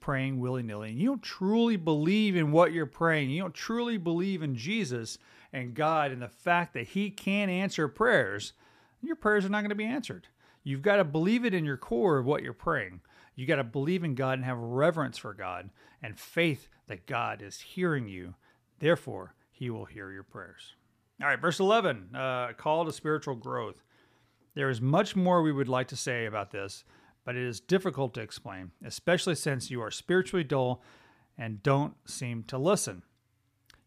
praying willy-nilly and you don't truly believe in what you're praying, you don't truly believe in Jesus and God and the fact that He can answer prayers, your prayers are not going to be answered. You've got to believe it in your core of what you're praying. You have got to believe in God and have reverence for God and faith that God is hearing you. Therefore, He will hear your prayers. All right, verse 11, uh, call to spiritual growth. There is much more we would like to say about this, but it is difficult to explain, especially since you are spiritually dull and don't seem to listen.